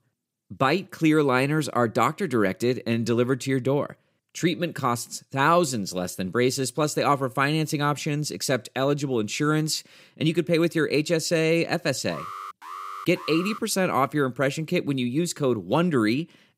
Bite clear liners are doctor directed and delivered to your door. Treatment costs thousands less than braces, plus, they offer financing options, accept eligible insurance, and you could pay with your HSA, FSA. Get 80% off your impression kit when you use code WONDERY